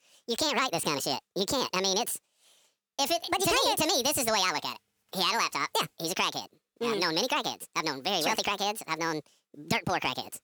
you can't write this kind of shit. You can't. I mean, it's, if it, but you to, kinda, me, to me, this is the way I look at it he had a laptop. Yeah. He's a crackhead. Mm. I've known many crackheads. I've known very sure. wealthy crackheads. I've known dirt poor crackheads.